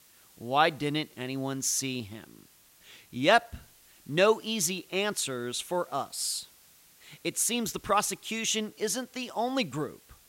why didn't anyone see him? Yep, no easy answers for us. It seems the prosecution isn't the only group